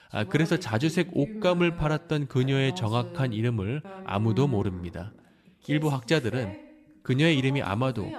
아, 그래서 자주색 옷감을 팔았던 그녀의 정확한 이름을 아무도 모릅니다. 일부 학자들은 그녀의 이름이 아마도